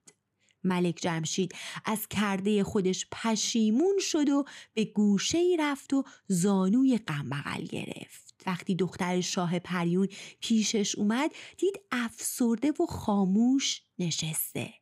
ملک جمشید از کرده خودش پشیمون شد و به گوشه ای رفت و زانوی قمبقل گرفت وقتی دختر شاه پریون پیشش اومد دید افسرده و خاموش نشسته